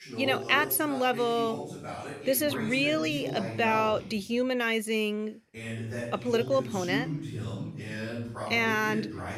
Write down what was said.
you know, at some level, this is really about dehumanizing a political opponent and